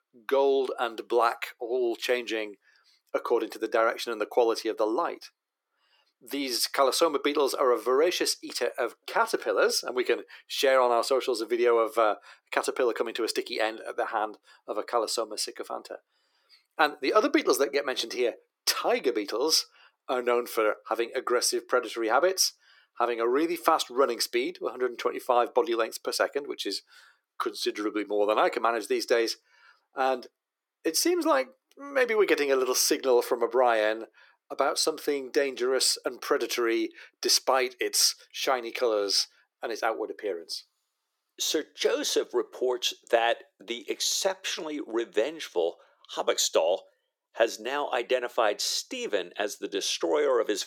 gold, and black, all changing according to the direction and the quality of the light these calosoma beetles are a voracious eater of caterpillars and we can share on our socials a video of a caterpillar coming to a sticky end at the hand of a calosoma sycophanta and the other beetles that get mentioned here tiger beetles are known for having aggressive predatory habits having a really fast running speed 125 body lengths per second which is considerably more than i can manage these days and it seems like maybe we're getting a little signal from o'brien about something dangerous and predatory, despite its shiny colors and its outward appearance. Sir Joseph reports that the exceptionally revengeful Hobakstall has now identified Stephen as the destroyer of his